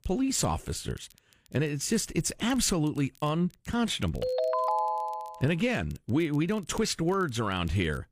police officers. and it's just, it's absolutely unconscionable. and again, we, we don't twist words around here